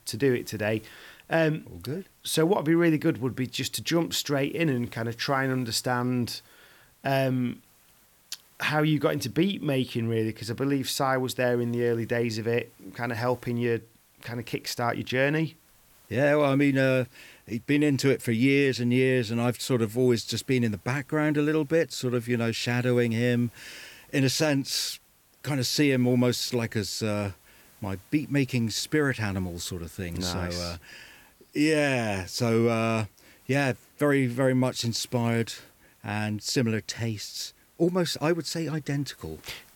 to do it today. Um, All good. So what would be really good would be just to jump straight in and kind of try and understand. Um, how you got into beat making, really, because I believe Cy si was there in the early days of it, kind of helping you kind of kick start your journey. Yeah, well, I mean, uh, he'd been into it for years and years, and I've sort of always just been in the background a little bit, sort of, you know, shadowing him. In a sense, kind of see him almost like as uh, my beat making spirit animal, sort of thing. Nice. So, uh, yeah, so, uh, yeah, very, very much inspired and similar tastes almost i would say identical